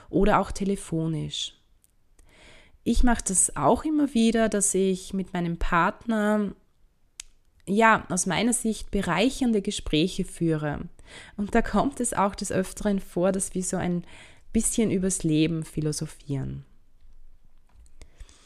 oder auch telefonisch. Ich mache das auch immer wieder, dass ich mit meinem Partner, ja, aus meiner Sicht bereichernde Gespräche führe. Und da kommt es auch des Öfteren vor, dass wir so ein bisschen übers Leben philosophieren.